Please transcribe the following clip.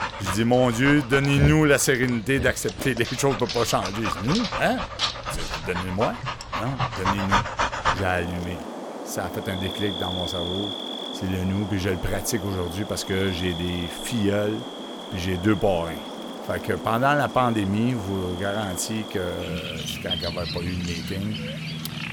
Je dis Mon Dieu, donnez-nous la sérénité d'accepter. Les choses ne peuvent pas changer. Dis, nous, hein? C'est Donnez-le-moi. Donnez-nous. J'ai allumé. Ça a fait un déclic dans mon cerveau. C'est le nous, Puis je le pratique aujourd'hui parce que j'ai des filleules puis j'ai deux parrains. Fait que pendant la pandémie, je vous garantis que euh, c'est quand il n'y avait pas eu de meeting. Euh,